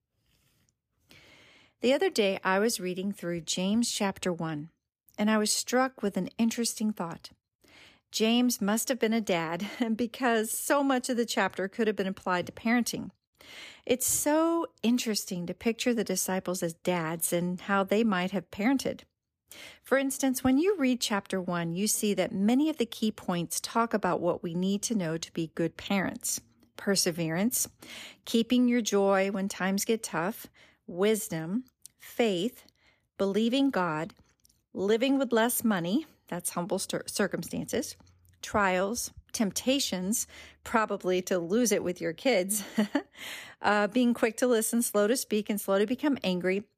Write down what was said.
The other day I was reading through James chapter 1. And I was struck with an interesting thought. James must have been a dad because so much of the chapter could have been applied to parenting. It's so interesting to picture the disciples as dads and how they might have parented. For instance, when you read chapter one, you see that many of the key points talk about what we need to know to be good parents perseverance, keeping your joy when times get tough, wisdom, faith, believing God. Living with less money, that's humble circumstances, trials, temptations, probably to lose it with your kids, uh, being quick to listen, slow to speak, and slow to become angry,